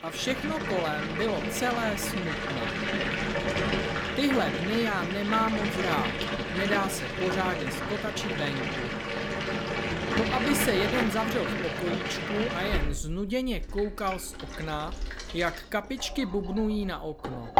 a všechno kolem bylo celé smutné. Tyhle dny já nemám moc rád. Nedá se pořádně skotačit venku. To, aby se jeden zavřel v pokojíčku a jen znuděně koukal z okna, jak kapičky bubnují na okno.